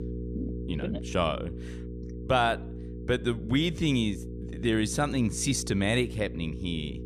you know show but but the weird thing is, there is something systematic happening here